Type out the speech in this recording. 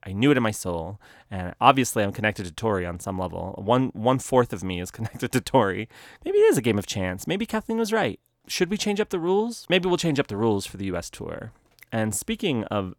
I knew it in my soul. And obviously, I'm connected to Tori on some level. One, one fourth of me is connected to Tori. Maybe it is a game of chance. Maybe Kathleen was right. Should we change up the rules? Maybe we'll change up the rules for the US tour. And speaking of